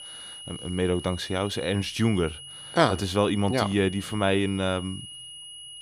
Uh, mede ook dankzij jou, Ernst Junger. Het ah, is wel iemand ja. die, uh, die voor mij een, um,